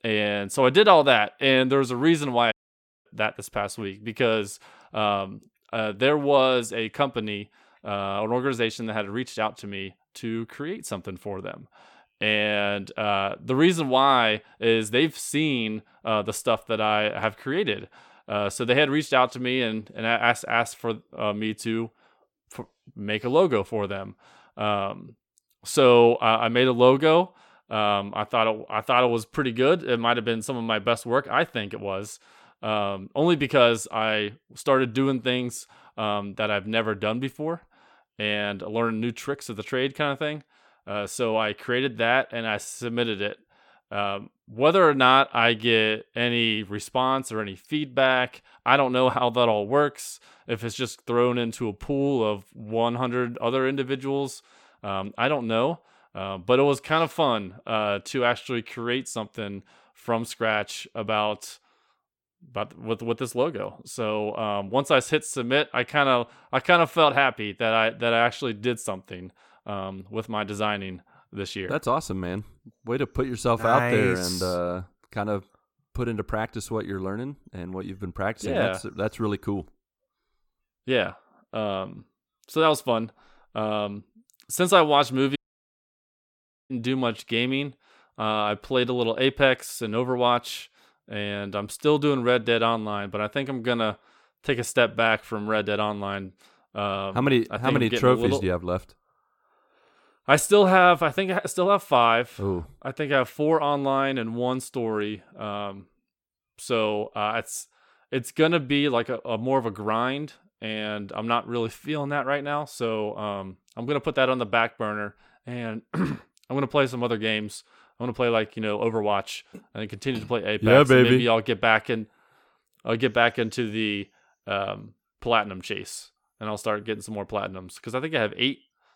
and so I did all that, and there was a reason why that that this past week because um, uh, there was a company, uh, an organization that had reached out to me to create something for them. And uh, the reason why is they've seen uh, the stuff that I have created. Uh, so they had reached out to me and, and asked asked for uh, me to f- make a logo for them. Um, so I, I made a logo. Um, I thought, it, I thought it was pretty good. It might have been some of my best work, I think it was, um, only because I started doing things um, that I've never done before and learned new tricks of the trade kind of thing. Uh, so I created that and I submitted it. Um, whether or not I get any response or any feedback, I don't know how that all works. If it's just thrown into a pool of 100 other individuals, um, I don't know. Uh, but it was kind of fun uh, to actually create something from scratch about, about with with this logo. So um, once I hit submit, I kind of I kind of felt happy that I that I actually did something. Um, with my designing this year that 's awesome man way to put yourself nice. out there and uh kind of put into practice what you 're learning and what you 've been practicing yeah. that's that's really cool yeah um, so that was fun um, since I watched movies didn 't do much gaming uh, I played a little apex and overwatch and i 'm still doing red Dead online, but I think i 'm gonna take a step back from red dead online uh, how many how many trophies little- do you have left? I still have, I think I still have five. Ooh. I think I have four online and one story. Um, so uh, it's it's gonna be like a, a more of a grind, and I'm not really feeling that right now. So um, I'm gonna put that on the back burner, and I'm gonna play some other games. I'm gonna play like you know Overwatch, and continue to play Apex. Yeah, baby. Maybe I'll get back in I'll get back into the um, platinum chase, and I'll start getting some more platinums because I think I have eight.